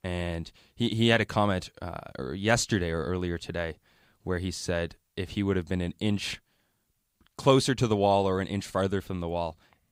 And he, he had a comment uh, yesterday or earlier today where he said if he would have been an inch closer to the wall or an inch farther from the wall,